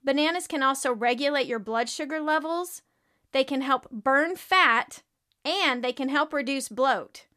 Bananas can also regulate your blood sugar levels. They can help burn fat, and they can help reduce bloat